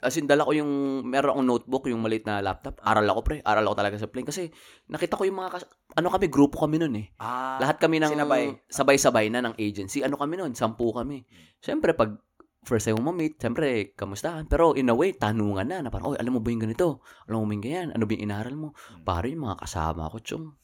as in dala ko yung meron akong notebook, yung maliit na laptop. Aral ako, pre. Aral ako talaga sa plane kasi nakita ko yung mga kas- ano kami, grupo kami noon eh. Ah, Lahat kami nang nabay- sabay-sabay na ng agency. Ano kami noon? Sampu kami. Siyempre pag first time mo meet, siyempre eh, kamusta? Pero in a way, tanungan na na parang, "Oy, alam mo ba yung ganito? Alam mo ba yung ganyan? Ano ba inaral mo?" Hmm. Bahari, yung mga kasama ko,